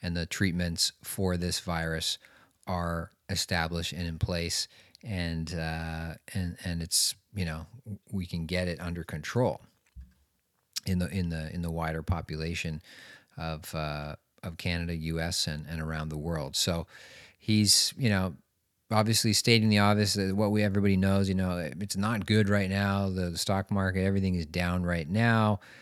and the treatments for this virus are established and in place, and uh, and and it's you know we can get it under control in the in the in the wider population of uh, of Canada, U.S. and and around the world. So, he's you know obviously stating the obvious what we everybody knows you know it's not good right now the stock market everything is down right now